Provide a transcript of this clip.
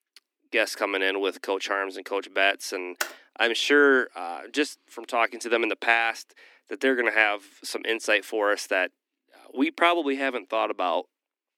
guests coming in with Coach Harms and Coach Betts, and I'm sure uh, just from talking to them in the past that they're going to have some insight for us that we probably haven't thought about